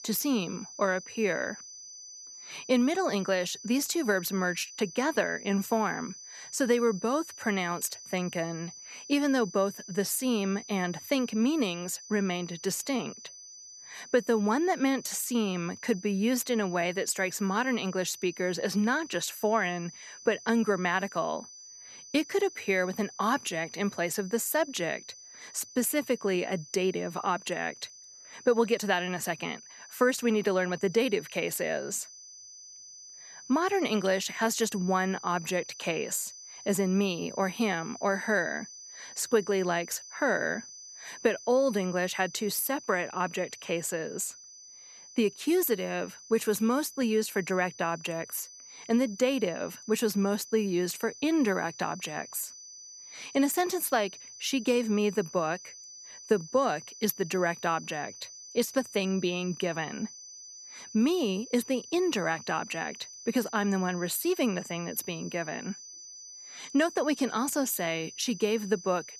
to seem or appear in middle english these two verbs merged together in form so they were both pronounced thinken even though both the seem and think meanings remained distinct but the one that meant seem could be used in a way that strikes modern english speakers as not just foreign but ungrammatical it could appear with an object in place of the subject specifically a dative object but we'll get to that in a second first we need to learn what the dative case is Modern English has just one object case, as in me or him or her. Squiggly likes her, but Old English had two separate object cases the accusative, which was mostly used for direct objects, and the dative, which was mostly used for indirect objects. In a sentence like, She gave me the book, the book is the direct object, it's the thing being given. Me is the indirect object, because I'm the one receiving the thing that's being given. Note that we can also say, she gave the book